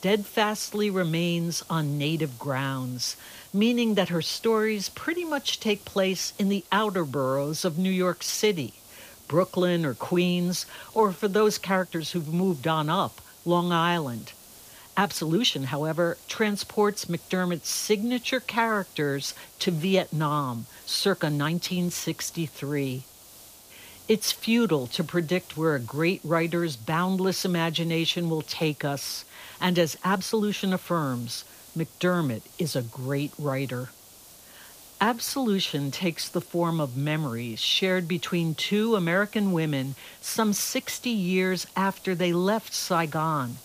remains on native grounds, meaning that her stories pretty much take place in the outer boroughs of New York City. Brooklyn or Queens, or for those characters who've moved on up Long Island. Absolution, however, transports McDermott's signature characters to Vietnam circa 1963. It's futile to predict where a great writer's boundless imagination will take us, and as Absolution affirms, McDermott is a great writer. Absolution takes the form of memories shared between two American women some 60 years after they left Saigon.